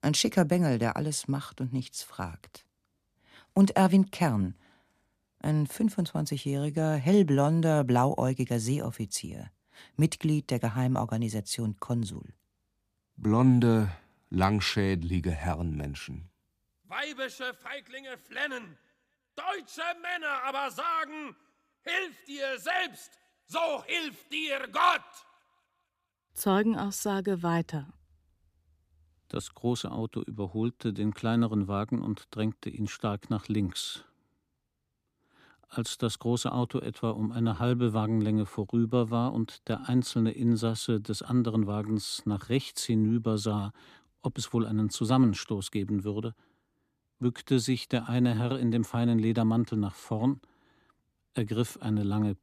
ein schicker Bengel, der alles macht und nichts fragt. Und Erwin Kern, ein 25-jähriger, hellblonder, blauäugiger Seeoffizier. Mitglied der Geheimorganisation Konsul. Blonde, langschädlige Herrenmenschen. Weibische Feiglinge flennen. Deutsche Männer aber sagen, »Hilf dir selbst, so hilft dir Gott!« Zeugenaussage weiter. Das große Auto überholte den kleineren Wagen und drängte ihn stark nach links. Als das große Auto etwa um eine halbe Wagenlänge vorüber war und der einzelne Insasse des anderen Wagens nach rechts hinüber sah, ob es wohl einen Zusammenstoß geben würde, bückte sich der eine Herr in dem feinen Ledermantel nach vorn, ergriff eine lange